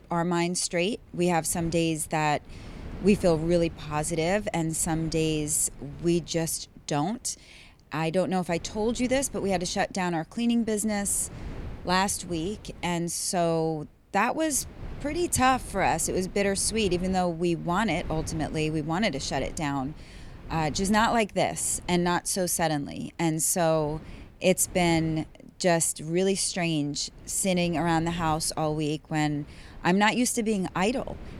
our minds straight. We have some days that we feel really positive and some days we just don't. I don't know if I told you this, but we had to shut down our cleaning business last week. And so that was pretty tough for us. It was bittersweet, even though we want it. Ultimately, we wanted to shut it down, uh, just not like this and not so suddenly. And so... It's been just really strange sitting around the house all week when I'm not used to being idle.